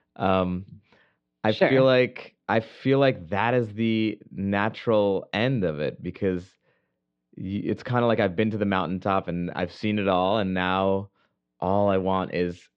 I feel like I feel like that is the natural end of it because it's kind of like I've been to the mountaintop and I've seen it all, and now all I want is